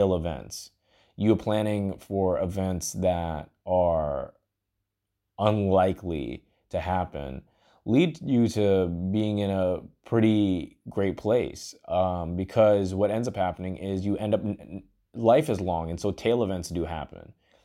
events you planning for events that are unlikely to happen lead you to being in a pretty great place um, because what ends up happening is you end up n- Life is long and so tail events do happen,